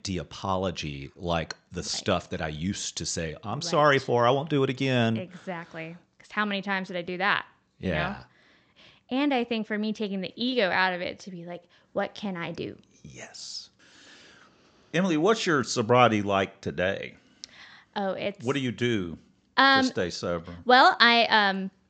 apology, like the right. stuff that I used to say, "I'm right. sorry for. I won't do it again." Exactly. Because how many times did I do that? You yeah. Know? And I think for me, taking the ego out of it to be like, "What can I do?" Yes. Emily, what's your sobriety like today? Oh, it's. What do you do um, to stay sober? Well, I um,